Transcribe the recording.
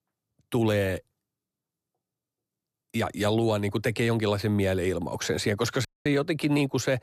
tulee ja, ja luo, niinku tekee jonkinlaisen mieleilmauksen siihen. Koska se, se jotenkin niinku se